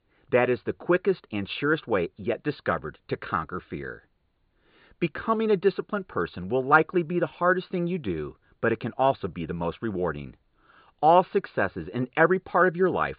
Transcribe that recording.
That is the quickest and surest way yet discovered to conquer fear. Becoming a disciplined person will likely be the hardest thing you do, but it can also be the most rewarding. All successes in every part of your